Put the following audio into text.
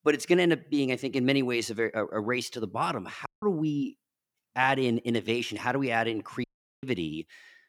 but it's going to end up being, i think, in many ways a, a race to the bottom. how do we add in innovation? how do we add in creativity?